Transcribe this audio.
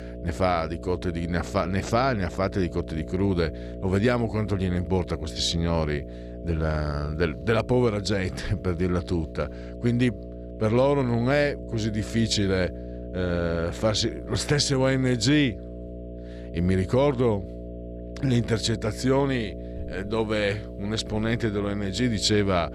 ne fa di cotte di crude, lo vediamo quanto gliene importa a questi signori della, del, della povera gente, per dirla tutta. Quindi per loro non è così difficile eh, farsi. Lo stesso ONG, e mi ricordo le intercettazioni. Dove un esponente dell'ONG diceva